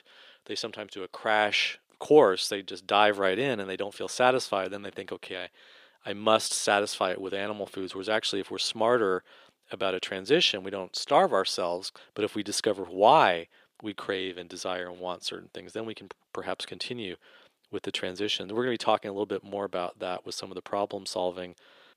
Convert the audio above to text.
they sometimes do a crash course. They just dive right in and they don't feel satisfied. Then they think, okay, I, I must satisfy it with animal foods. Whereas actually, if we're smarter. About a transition, we don't starve ourselves, but if we discover why we crave and desire and want certain things, then we can p- perhaps continue with the transition we're going to be talking a little bit more about that with some of the problem solving,